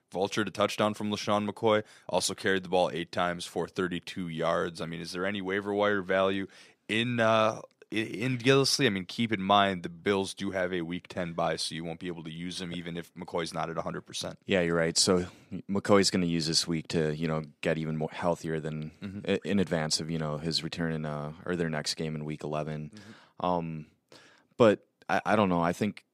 vultured a touchdown from LaShawn McCoy. Also carried the ball eight times for 32 yards. I mean, is there any waiver wire value in? Uh, in gillessley i mean keep in mind the bills do have a week 10 buy so you won't be able to use them even if mccoy's not at 100% yeah you're right so mccoy's going to use this week to you know get even more healthier than mm-hmm. in advance of you know his return in uh, or their next game in week 11 mm-hmm. um, but I, I don't know i think